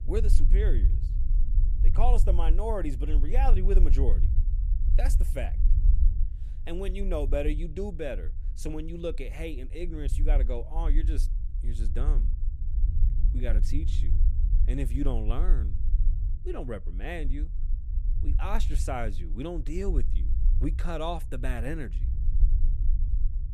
we're the superiors. They call us the minorities, but in reality, we're the majority. That's the fact. And when you know better, you do better. So when you look at hate and ignorance, you gotta go, oh, you're just you're just dumb. We gotta teach you. And if you don't learn, we don't reprimand you. We ostracize you. We don't deal with you. We cut off the bad energy.